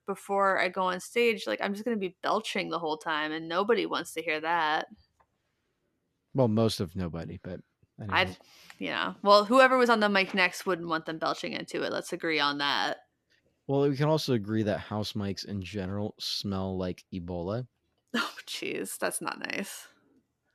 before I go on stage. Like I'm just going to be belching the whole time and nobody wants to hear that. Well, most of nobody, but I you know, well, whoever was on the mic next wouldn't want them belching into it. Let's agree on that. Well, we can also agree that house mics in general smell like Ebola. Oh, jeez. That's not nice.